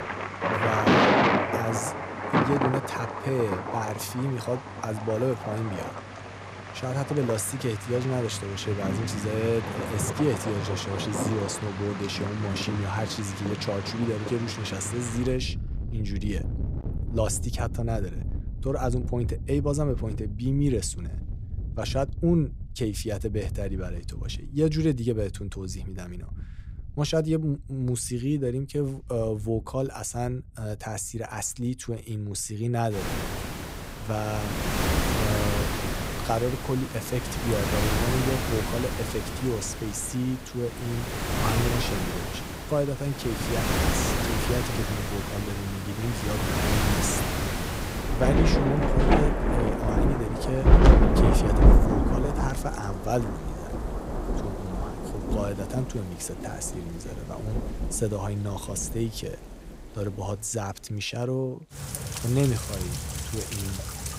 و از یه دونه تپه برفی میخواد از بالا به پایین بیاد شاید حتی به لاستیک احتیاج نداشته باشه و از این چیزای اسکی احتیاج داشته باشه زیر اسنوبوردش یا اون ماشین یا هر چیزی که یه چارچوبی داره که روش نشسته زیرش اینجوریه لاستیک حتی نداره تو از اون پوینت A بازم به پوینت B میرسونه و شاید اون کیفیت بهتری برای تو باشه یه جور دیگه بهتون توضیح میدم اینا ما شاید یه موسیقی داریم که وکال اصلا تاثیر اصلی تو این موسیقی نداره و قرار کلی افکت بیاد و به عنوان یه وکال افکتی و سپیسی تو این آهنگ ما شنیده بشه قاعدتا کیفیت اص... کیفیتی که روی این وکال داریم میگیریم زیاد مهم نیست ولی شما میخوایید آهنگی داری که کیفیت وکالت حرف اول رو میزنه تو اون آهنگ خب قاعدتا تو میکس تاثیر میذاره و اون صداهای ناخواسته ای که داره باهات ضبط میشه رو تو نمیخوای تو این